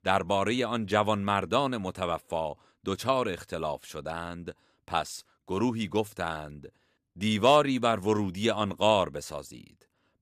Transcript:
درباره آن جوان مردان متوفا دوچار اختلاف شدند پس گروهی گفتند دیواری بر ورودی آن غار بسازید